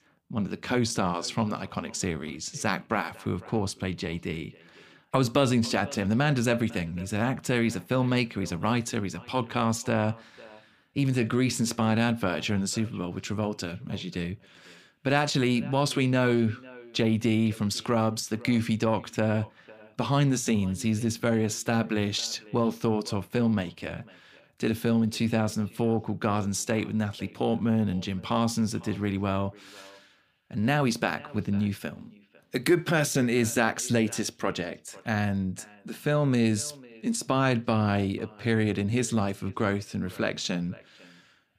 one of the co stars from the iconic series, Zach Braff, who of course played JD. I was buzzing to chat to him. The man does everything. He's an actor, he's a filmmaker, he's a writer, he's a podcaster, even the Greece inspired advert during the Super Bowl with Travolta, as you do. But actually, whilst we know, J.D. from Scrubs, the goofy doctor, behind the scenes, he's this very established, well thought of filmmaker. Did a film in 2004 called Garden State with Natalie Portman and Jim Parsons that did really well, and now he's back with a new film. A Good Person is Zach's latest project, and the film is inspired by a period in his life of growth and reflection.